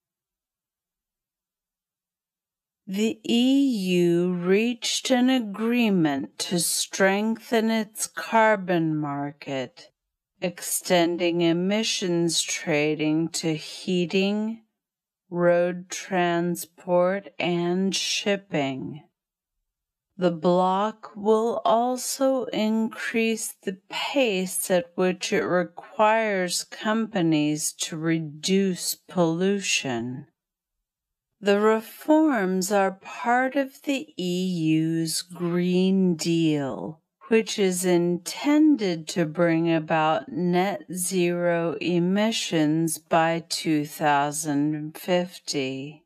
The EU reached an agreement to strengthen its carbon market, extending emissions trading to heating, road transport, and shipping. The bloc will also increase the pace at which it requires companies to reduce pollution. The reforms are part of the EU's Green Deal, which is intended to bring about net zero emissions by 2050.